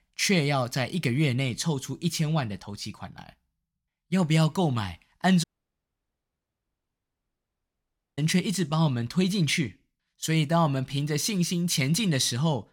，却要在一个月内凑出一千万的投期款来。要不要购买？按照神却一直把我们推进去。所以当我们凭着信心前进的时候，